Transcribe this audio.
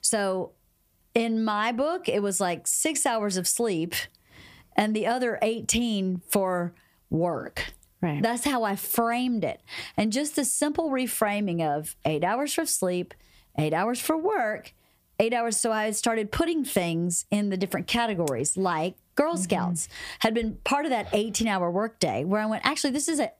So in my book, it was like six hours of sleep. And the other 18 for work. Right. That's how I framed it. And just the simple reframing of eight hours for sleep, eight hours for work, eight hours. So I started putting things in the different categories, like Girl Scouts mm-hmm. had been part of that 18-hour work day where I went, actually, this is a,